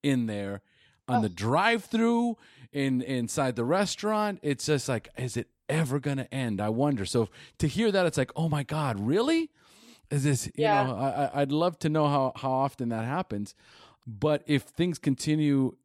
in there on oh. the drive-thru, in, inside the restaurant. It's just like, is it ever going to end? I wonder. So if, to hear that, it's like, oh my God, really? Is this, you yeah. know, I, I'd love to know how, how often that happens. But if things continue